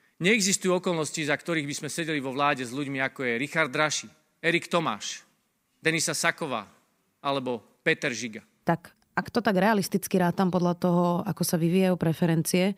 Neexistujú okolnosti, za ktorých by sme sedeli vo vláde s ľuďmi ako je Richard Rashi, Erik Tomáš, Denisa Sakova alebo Peter Žiga. Tak ak to tak realisticky rátam podľa toho, ako sa vyvíjajú preferencie,